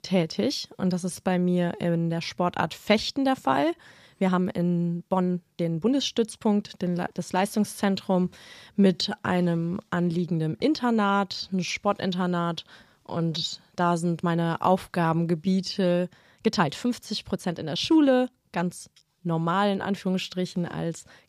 tätig. Und das ist bei mir in der Sportart Fechten der Fall. Wir haben in Bonn. Den Bundesstützpunkt, den Le- das Leistungszentrum mit einem anliegenden Internat, ein Sportinternat und da sind meine Aufgabengebiete geteilt. 50 Prozent in der Schule, ganz normal, in Anführungsstrichen als